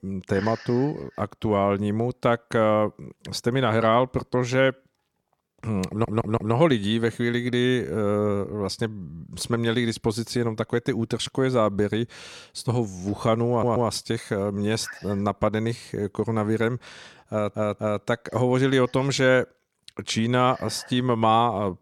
tématu aktuálnímu, tak jste mi nahrál, protože. Mnoho lidí, ve chvíli, kdy vlastně jsme měli k dispozici jenom takové ty útržkové záběry z toho Vuchanu a z těch měst napadených koronavirem, tak hovořili o tom, že Čína a s tím má